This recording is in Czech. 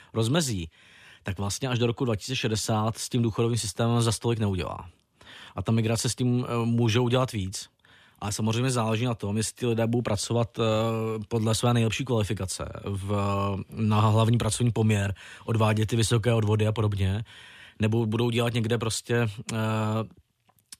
rozmezí, tak vlastně až do roku 2060 s tím důchodovým systémem za stolik neudělá. A ta migrace s tím může udělat víc, ale samozřejmě záleží na tom, jestli ty lidé budou pracovat podle své nejlepší kvalifikace v, na hlavní pracovní poměr, odvádět ty vysoké odvody a podobně, nebo budou dělat někde prostě